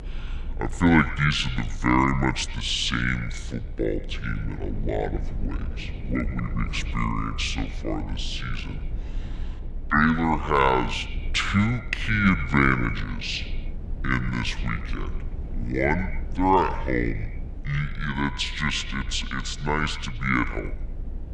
i feel like these are the very much the same football team in a lot of ways what we've experienced so far this season baylor has two key advantages in this weekend one they're at home that's just it's it's nice to be at home